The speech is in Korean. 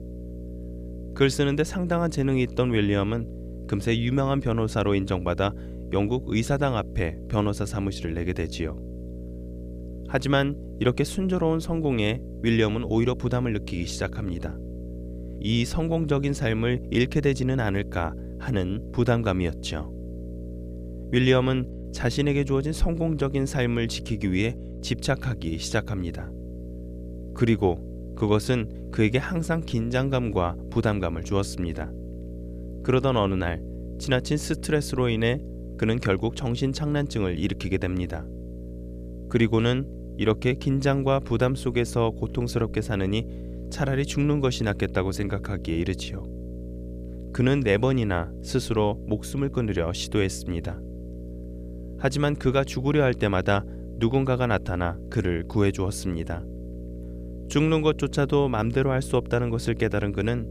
글 쓰는 데 상당한 재능이 있던 윌리엄은 금세 유명한 변호사로 인정받아 영국 의사당 앞에 변호사 사무실을 내게 되지요. 하지만 이렇게 순조로운 성공에 윌리엄은 오히려 부담을 느끼기 시작합니다. 이 성공적인 삶을 잃게 되지는 않을까 하는 부담감이었죠. 윌리엄은 자신에게 주어진 성공적인 삶을 지키기 위해 집착하기 시작합니다. 그리고 그것은 그에게 항상 긴장감과 부담감을 주었습니다. 그러던 어느 날 지나친 스트레스로 인해 그는 결국 정신 착란증을 일으키게 됩니다. 그리고는 이렇게 긴장과 부담 속에서 고통스럽게 사느니 차라리 죽는 것이 낫겠다고 생각하기에 이르지요. 그는 네 번이나 스스로 목숨을 끊으려 시도했습니다. 하지만 그가 죽으려 할 때마다 누군가가 나타나 그를 구해주었습니다. 죽는 것조차도 맘대로 할수 없다는 것을 깨달은 그는